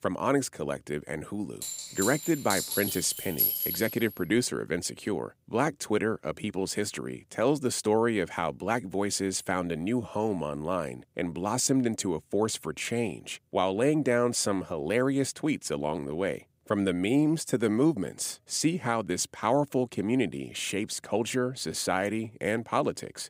from Onyx Collective and Hulu, directed by Prentice Penny, executive producer of Insecure. Black Twitter: A People's History tells the story of how black voices found a new home online and blossomed into a force for change, while laying down some hilarious tweets along the way. From the memes to the movements, see how this powerful community shapes culture, society, and politics.